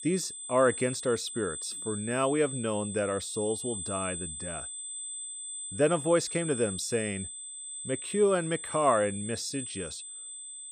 These are against our spirits, for now we have known that our souls will die the death. Then a voice came to them, saying, Miku and Mikar and Mesigius,